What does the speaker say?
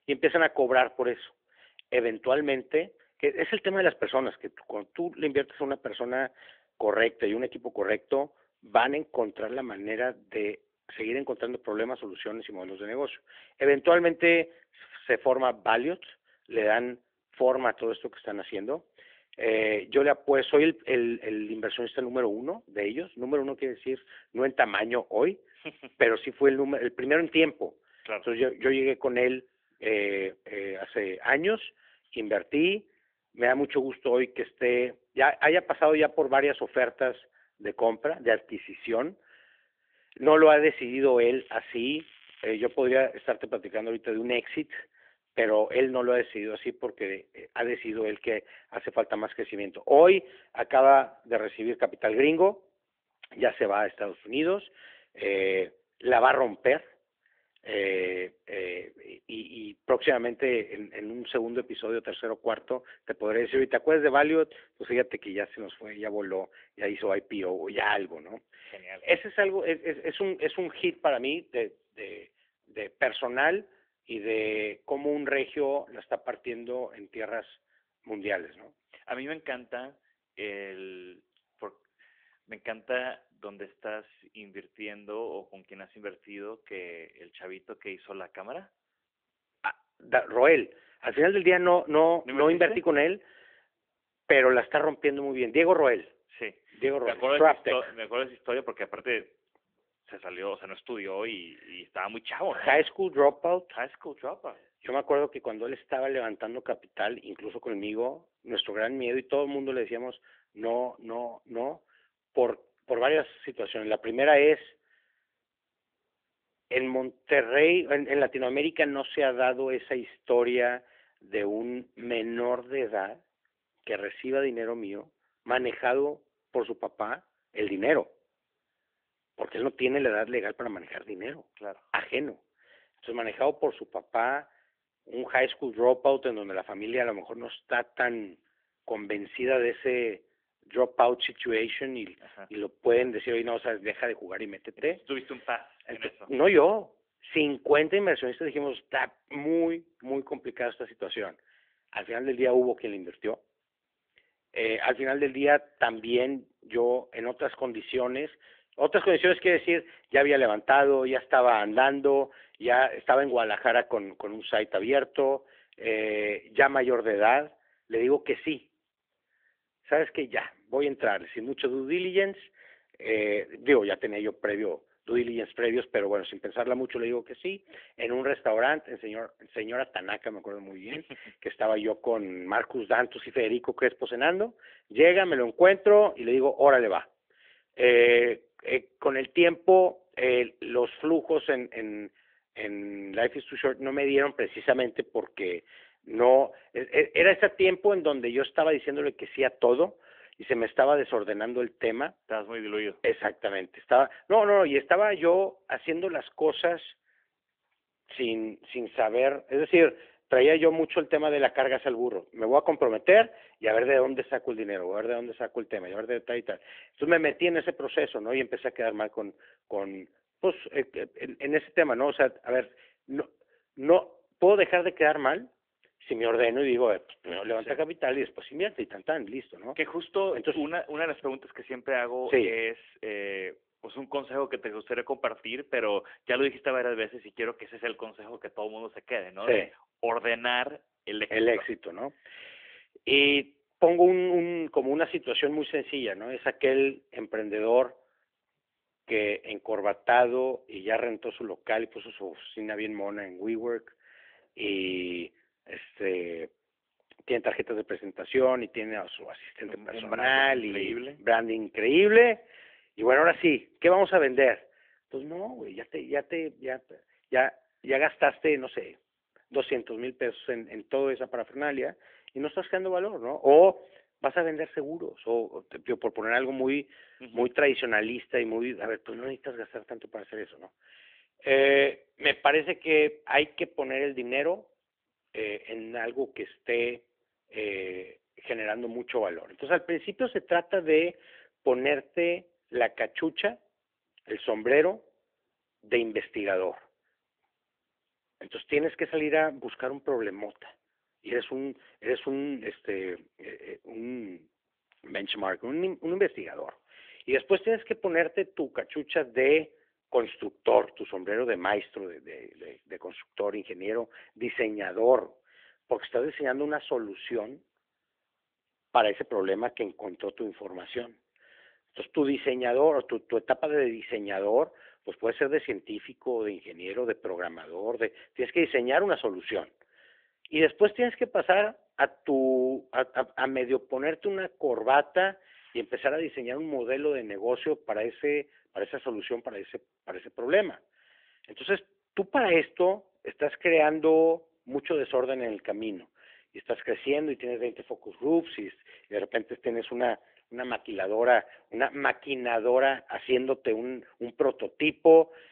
Y empiezan a cobrar por eso. Eventualmente, que es el tema de las personas, que cuando tú le inviertes a una persona correcta y un equipo correcto, van a encontrar la manera de seguir encontrando problemas, soluciones y modelos de negocio. Eventualmente se forma Valiot, le dan forma a todo esto que están haciendo. Eh, yo le apoyo, soy el, el, el inversionista número uno de ellos. Número uno quiere decir no en tamaño hoy, pero sí fue el número, el primero en tiempo. Claro. Entonces yo, yo llegué con él eh, eh, hace años, invertí. Me da mucho gusto hoy que esté, ya haya pasado ya por varias ofertas de compra, de adquisición. No lo ha decidido él así. Eh, yo podría estarte platicando ahorita de un exit. Pero él no lo ha decidido así porque ha decidido él que hace falta más crecimiento. Hoy acaba de recibir capital gringo, ya se va a Estados Unidos, eh, la va a romper eh, eh, y, y próximamente en, en un segundo episodio, tercero cuarto, te podré decir, ahorita acuerdas de Value, pues fíjate que ya se nos fue, ya voló, ya hizo IPO o ya algo, ¿no? Genial. Ese es, algo, es, es, un, es un hit para mí de, de, de personal. Y de cómo un regio la está partiendo en tierras mundiales, ¿no? A mí me encanta el. Me encanta dónde estás invirtiendo o con quién has invertido que el chavito que hizo la cámara. Ah, Roel. Al final del día no invertí con él, pero la está rompiendo muy bien. Diego Roel. Sí. Diego Roel. Me acuerdo de esa historia porque aparte. Se salió, o sea, no estudió y, y estaba muy chavo. ¿no? High school dropout. High school dropout. Yo me acuerdo que cuando él estaba levantando capital, incluso conmigo, nuestro gran miedo y todo el mundo le decíamos, no, no, no, por, por varias situaciones. La primera es, en Monterrey, en, en Latinoamérica, no se ha dado esa historia de un menor de edad que reciba dinero mío, manejado por su papá, el dinero. Porque él no tiene la edad legal para manejar dinero claro. ajeno. Entonces, manejado por su papá, un high school dropout en donde la familia a lo mejor no está tan convencida de ese dropout situation y, y lo pueden decir, oye, no, o sea, deja de jugar y métete. Entonces, tú tuviste un pass. Entonces, en eso. No yo. 50 inversionistas dijimos, está muy, muy complicada esta situación. Al final del día, hubo quien le invirtió. Eh, al final del día, también yo, en otras condiciones. Otras condiciones, que decir, ya había levantado, ya estaba andando, ya estaba en Guadalajara con, con un site abierto, eh, ya mayor de edad, le digo que sí. ¿Sabes que Ya voy a entrar sin mucho due diligence. Eh, digo, ya tenía yo previo due diligence previos, pero bueno, sin pensarla mucho, le digo que sí. En un restaurante, en, señor, en señora Tanaka, me acuerdo muy bien, que estaba yo con Marcus Dantus y Federico Crespo cenando, llega, me lo encuentro y le digo, órale va. Eh, eh, con el tiempo, eh, los flujos en, en, en Life is too short no me dieron precisamente porque no... Es, era ese tiempo en donde yo estaba diciéndole que sí a todo y se me estaba desordenando el tema. Estabas muy diluido. Exactamente. Estaba, no, no, no. Y estaba yo haciendo las cosas sin, sin saber. Es decir... Traía yo mucho el tema de la carga al burro. Me voy a comprometer y a ver de dónde saco el dinero, a ver de dónde saco el tema y a ver de tal y tal. Entonces me metí en ese proceso ¿no? y empecé a quedar mal con, con pues, en, en ese tema, ¿no? O sea, a ver, no, no puedo dejar de quedar mal si me ordeno y digo, eh, primero levanta sí. capital y después invierte y tan, tan, y listo, ¿no? Que justo, entonces, una, una de las preguntas que siempre hago sí. es, eh, pues, un consejo que te gustaría compartir, pero ya lo dijiste varias veces y quiero que ese sea el consejo que todo el mundo se quede, ¿no? Sí. De, Ordenar el éxito. El éxito, ¿no? Y pongo un, un como una situación muy sencilla, ¿no? Es aquel emprendedor que encorbatado y ya rentó su local y puso su oficina bien mona en WeWork. Y este tiene tarjetas de presentación y tiene a su asistente un, personal. Un brand y increíble. Brand increíble. Y bueno, ahora sí, ¿qué vamos a vender? Pues no, güey, ya te, ya te, ya, ya, ya gastaste, no sé. 200 mil pesos en, en toda esa parafernalia y no estás creando valor, ¿no? O vas a vender seguros, o, o digo, por poner algo muy, uh-huh. muy tradicionalista y muy... A ver, pues no necesitas gastar tanto para hacer eso, ¿no? Eh, me parece que hay que poner el dinero eh, en algo que esté eh, generando mucho valor. Entonces, al principio se trata de ponerte la cachucha, el sombrero de investigador. Entonces tienes que salir a buscar un problemota y eres un, eres un, este, eh, eh, un benchmark, un, un investigador. Y después tienes que ponerte tu cachucha de constructor, tu sombrero de maestro, de, de, de, de constructor, ingeniero, diseñador, porque estás diseñando una solución para ese problema que encontró tu información. Entonces, tu diseñador, tu, tu etapa de diseñador, pues puede ser de científico, de ingeniero, de programador, de. Tienes que diseñar una solución. Y después tienes que pasar a tu. A, a medio ponerte una corbata y empezar a diseñar un modelo de negocio para ese. para esa solución, para ese. para ese problema. Entonces, tú para esto estás creando mucho desorden en el camino. Y estás creciendo y tienes 20 focus groups y, y de repente tienes una una maquiladora, una maquinadora haciéndote un, un prototipo